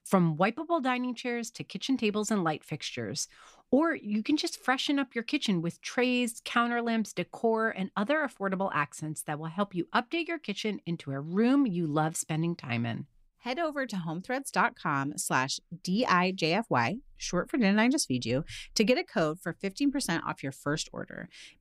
from wipeable dining chairs to kitchen tables and light fixtures. Or you can just freshen up your kitchen with trays, counter lamps, decor, and other affordable accents that will help you update your kitchen into a room you love spending time in. Head over to homethreads.com slash D I J F Y, short for Didn't I Just Feed You, to get a code for 15% off your first order.